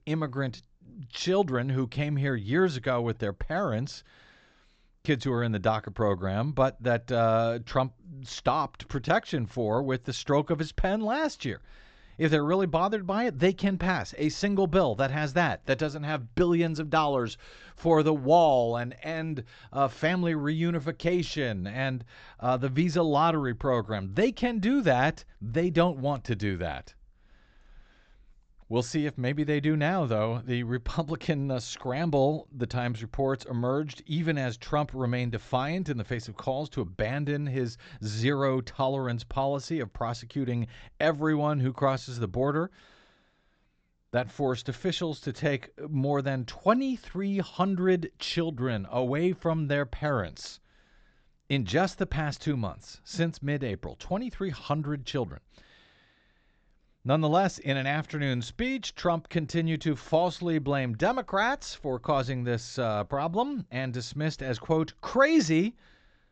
immigrant children who came here years ago with their parents, kids who are in the DACA program, but that uh, Trump stopped protection for with the stroke of his pen last year. If they're really bothered by it, they can pass a single bill that has that, that doesn't have billions of dollars for the wall and end uh, family reunification and uh, the visa lottery program. They can do that. They don't want to do that. We'll see if maybe they do now, though. The Republican uh, scramble, the Times reports, emerged even as Trump remained defiant in the face of calls to abandon his zero tolerance policy of prosecuting everyone who crosses the border. That forced officials to take more than 2,300 children away from their parents in just the past two months, since mid April 2,300 children. Nonetheless, in an afternoon speech, Trump continued to falsely blame Democrats for causing this uh, problem and dismissed as, quote, crazy